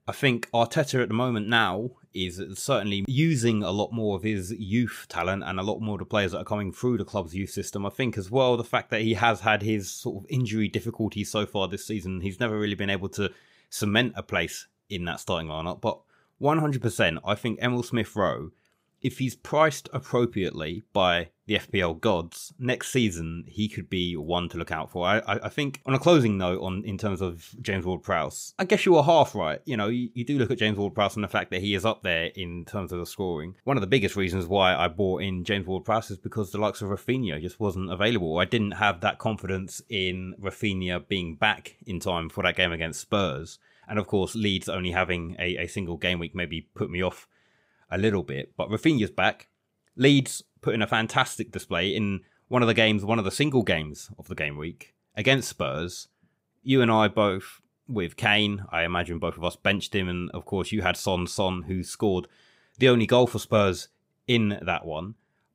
I think Arteta at the moment now is certainly using a lot more of his youth talent and a lot more of the players that are coming through the club's youth system i think as well the fact that he has had his sort of injury difficulties so far this season he's never really been able to cement a place in that starting lineup but 100% i think emil smith rowe if he's priced appropriately by the FPL gods, next season he could be one to look out for. I, I, I think on a closing note, on in terms of James Ward-Prowse, I guess you were half right. You know, you, you do look at James Ward-Prowse and the fact that he is up there in terms of the scoring. One of the biggest reasons why I bought in James Ward-Prowse is because the likes of Rafinha just wasn't available. I didn't have that confidence in Rafinha being back in time for that game against Spurs, and of course Leeds only having a, a single game week maybe put me off. A little bit, but Rafinha's back. Leeds put in a fantastic display in one of the games, one of the single games of the game week against Spurs. You and I both with Kane, I imagine both of us benched him. And of course, you had Son Son, who scored the only goal for Spurs in that one.